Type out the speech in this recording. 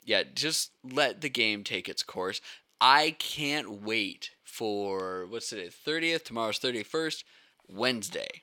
yeah, just let the game take its course. I can't wait for what's today, 30th? Tomorrow's 31st, Wednesday,